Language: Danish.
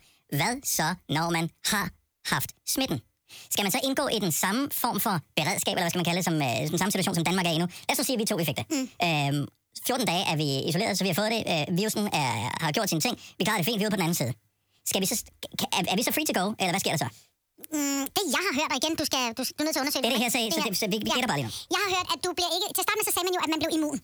hvad så, når man har haft smitten? Skal man så indgå i den samme form for beredskab, eller hvad skal man kalde det, som uh, den samme situation, som Danmark er nu. Lad os nu sige, at vi to vi fik det. Mm. Uh, 14 dage er vi isoleret, så vi har fået det. Uh, virusen er, har gjort sin ting. Vi klarede det fint, vi er ude på den anden side. Skal vi så... St- er vi så free to go, eller hvad sker der så? Mm, det, jeg har hørt, og igen, du, skal, du, skal, du er nødt til at undersøge... Det er det, her, det, det, her. Så det så vi, vi ja. gætter bare lige nu. Jeg har hørt, at du bliver ikke... Til at starte med, så sagde man jo, at man blev immun.